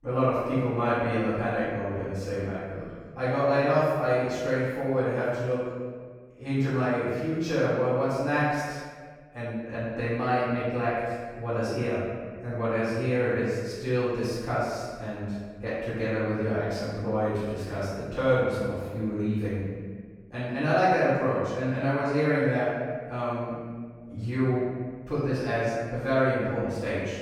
A lot of people might be in the panic mode and say, "Like, I got laid off. I straightforward have to look into my future. Well, what's next?" And and they might neglect what is here. And what is here is still discuss and get together with your ex employee to discuss the terms of you leaving. And and I like that approach. And and I was hearing that um, you put this as a very important stage.